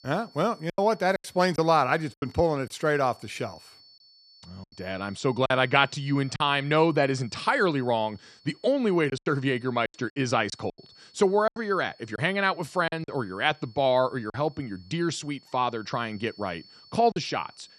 huh Well, you know what? That explains a lot. I' just been pulling it straight off the shelf. Oh dad, I'm so glad I got to you in time. No, that is entirely wrong. The only way to serve Jägermeister is ice cold. So wherever you're at, if you're hanging out with friends or you're at the bar or you're helping your dear sweet father try and get right, call the shots.